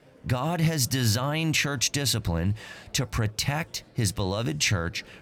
God has designed church discipline to protect his beloved church